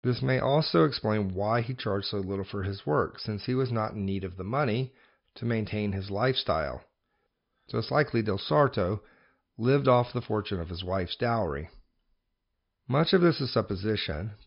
This may also explain why he charged so little for his work, since he was not in need of the money to maintain his lifestyle. So it's likely Del Sarto lived off the fortune of his wife's dowry. Much of this is supposition,